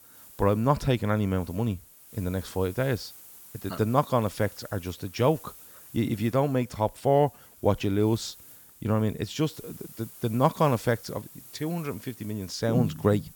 But I'm not taking any amount of money in the next five days. The, the oh. knock on effects are just a joke. You, if you don't make top four, what you lose, you know what I mean? It's just the, the, the knock on effects of 250 million sounds mm. great,